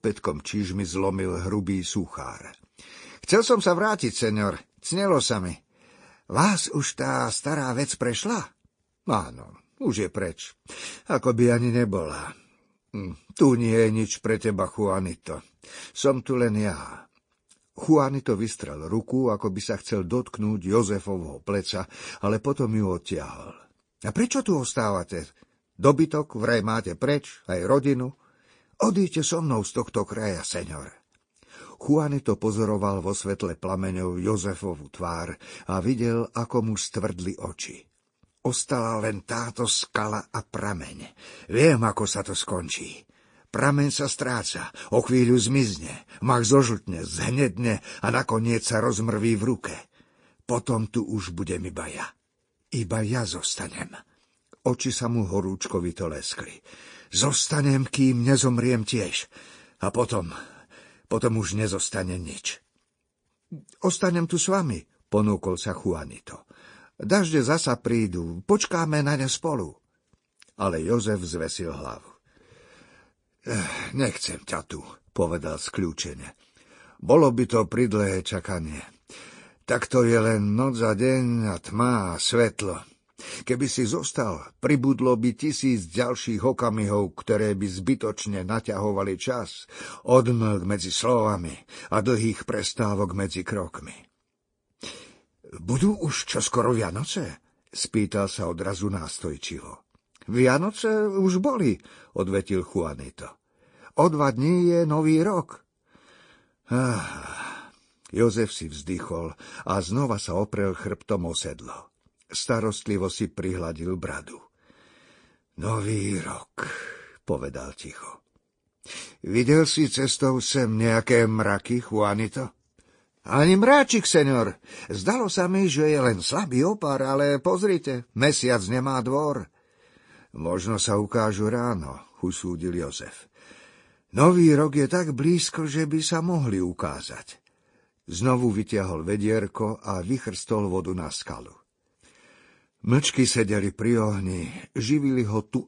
petkom čížmi zlomil hrubý suchár. Chcel som sa vrátiť, senor, cnelo sa mi. Vás už tá stará vec prešla? Áno, už je preč. Ako by ani nebola. Hm, tu nie je nič pre teba, Juanito. Som tu len ja. Juanito vystrel ruku, ako by sa chcel dotknúť Jozefovho pleca, ale potom ju odtiahol. A prečo tu ostávate? Dobytok vraj máte preč, aj rodinu? Odíte so mnou z tohto kraja, senor. Juanito pozoroval vo svetle plameňov Jozefovu tvár a videl, ako mu stvrdli oči. Ostala len táto skala a prameň. Viem, ako sa to skončí. Pramen sa stráca, o chvíľu zmizne, mach zožutne, zhnedne a nakoniec sa rozmrví v ruke. Potom tu už bude mi baja. Iba ja zostanem. Oči sa mu horúčkovi to leskli. Zostanem, kým nezomriem tiež. A potom, potom už nezostane nič. Ostanem tu s vami, ponúkol sa Juanito. Dažde zasa prídu, počkáme na ne spolu. Ale Jozef zvesil hlavu. Nechcem ťa tu, povedal skľúčene. Bolo by to pridlé čakanie. Tak to je len noc za deň a tma a svetlo. Keby si zostal, pribudlo by tisíc ďalších okamihov, ktoré by zbytočne naťahovali čas, odmlk medzi slovami a dlhých prestávok medzi krokmi. Budú už čoskoro Vianoce? spýtal sa odrazu nástojčivo. Vianoce už boli, odvetil Juanito. O dva dní je nový rok. Ah, Jozef si vzdychol a znova sa oprel chrbtom o sedlo. Starostlivo si prihladil bradu. Nový rok, povedal ticho. Videl si cestou sem nejaké mraky, Juanito? Ani mráčik, senor. Zdalo sa mi, že je len slabý opar, ale pozrite, mesiac nemá dvor. Možno sa ukážu ráno, husúdil Jozef. Nový rok je tak blízko, že by sa mohli ukázať. Znovu vytiahol vedierko a vychrstol vodu na skalu. Mlčky sedeli pri ohni, živili ho tu